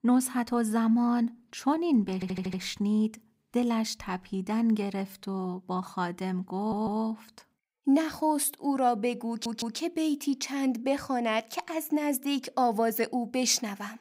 نزهت و زمان چون این بشنید دلش تپیدن گرفت و با خادم گفت نخست او را بگو که بیتی چند بخواند که از نزدیک آواز او بشنوم